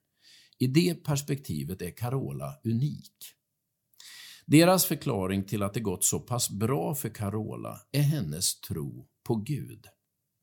I det perspektivet är Carola unik. Deras förklaring till att det gått så pass bra för Carola är hennes tro på Gud.